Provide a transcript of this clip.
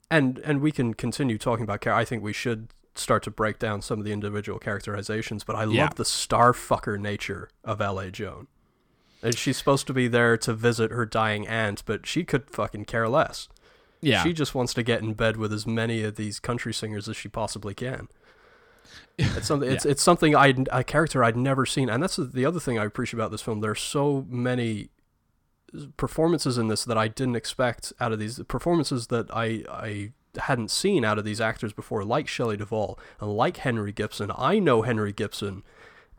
and and we can continue talking about care. I think we should start to break down some of the individual characterizations, but I yeah. love the star fucker nature of LA Joan. And she's supposed to be there to visit her dying aunt, but she could fucking care less. Yeah. She just wants to get in bed with as many of these country singers as she possibly can it's something it's, yeah. it's something I'd, a character i'd never seen and that's the other thing i appreciate about this film there's so many performances in this that i didn't expect out of these performances that I, I hadn't seen out of these actors before like Shelley Duvall and like Henry Gibson i know Henry Gibson